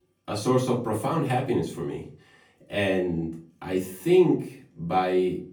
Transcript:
a source of profound happiness for me, and I think by